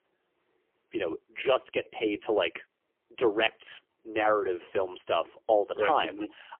you know just get paid to like direct narrative film stuff all the right. time.